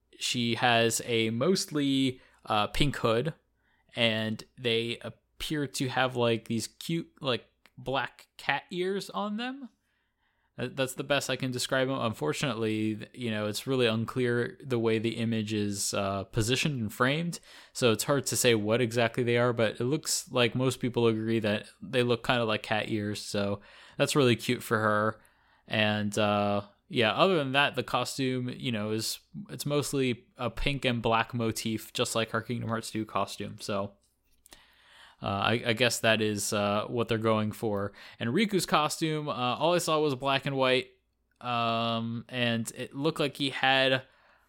she has a mostly uh, pink hood, and they appear to have like these cute, like black cat ears on them. That's the best I can describe them. Unfortunately, you know it's really unclear the way the image is uh, positioned and framed, so it's hard to say what exactly they are. But it looks like most people agree that they look kind of like cat ears, so that's really cute for her. And uh, yeah, other than that, the costume you know is it's mostly a pink and black motif, just like her Kingdom Hearts two costume. So. I I guess that is uh, what they're going for. And Riku's costume, uh, all I saw was black and white, um, and it looked like he had